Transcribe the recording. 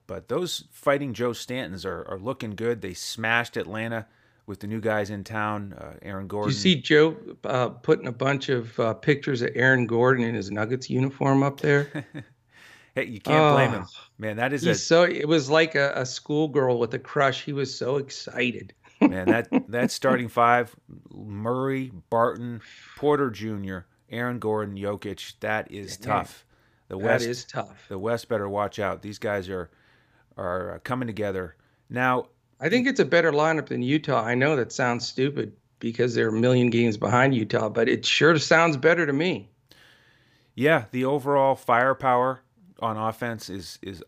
but those fighting Joe Stantons are, are looking good. They smashed Atlanta with the new guys in town. Uh, Aaron Gordon. Did you see Joe uh, putting a bunch of uh, pictures of Aaron Gordon in his Nuggets uniform up there. hey, you can't oh. blame him, man. That is a... so. It was like a, a schoolgirl with a crush. He was so excited. man, that that starting five: Murray, Barton, Porter Jr., Aaron Gordon, Jokic. That is yeah, tough. Yeah. The West, that is tough. The West better watch out. These guys are are coming together. Now, I think it's a better lineup than Utah. I know that sounds stupid because they're a million games behind Utah, but it sure sounds better to me. Yeah, the overall firepower on offense is is